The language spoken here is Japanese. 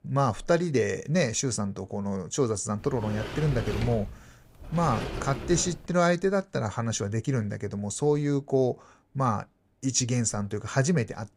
まあ2人でね、ウさんとこの超雑談とろろんやってるんだけども、まあ勝手知ってる相手だったら話はできるんだけども、そういうこう、まあ一元さんというか初めて会